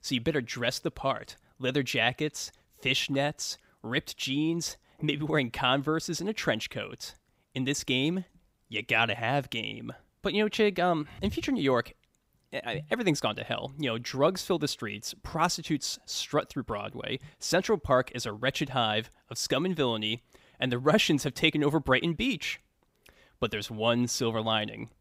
So you better dress the part leather jackets fish nets ripped jeans maybe wearing converses in a trench coat in this game you gotta have game but you know chig um in future new york everything's gone to hell you know drugs fill the streets prostitutes strut through broadway central park is a wretched hive of scum and villainy and the russians have taken over brighton beach but there's one silver lining